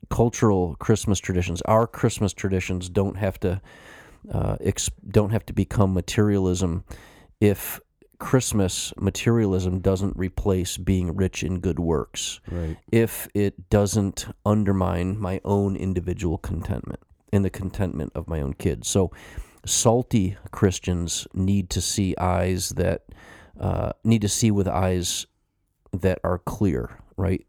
cultural Christmas traditions. Our Christmas traditions don't have to uh, exp- don't have to become materialism, if. Christmas materialism doesn't replace being rich in good works right. if it doesn't undermine my own individual contentment and the contentment of my own kids. So salty Christians need to see eyes that uh, need to see with eyes that are clear, right?